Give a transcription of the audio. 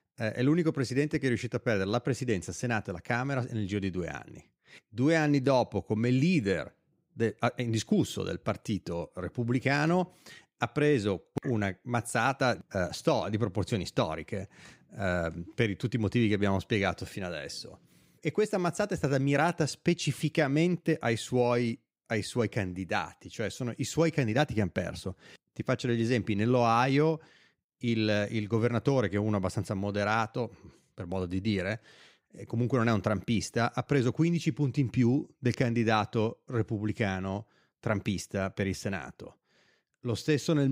eh, è l'unico presidente che è riuscito a perdere la presidenza il Senato e la Camera nel giro di due anni, due anni dopo, come leader. De, a, in discusso del partito repubblicano ha preso una mazzata uh, sto, di proporzioni storiche uh, per i, tutti i motivi che abbiamo spiegato fino adesso e questa mazzata è stata mirata specificamente ai suoi, ai suoi candidati cioè sono i suoi candidati che hanno perso ti faccio degli esempi nell'Ohio il, il governatore che è uno abbastanza moderato per modo di dire e comunque non è un Trumpista, ha preso 15 punti in più del candidato repubblicano Trumpista per il Senato. Lo stesso nel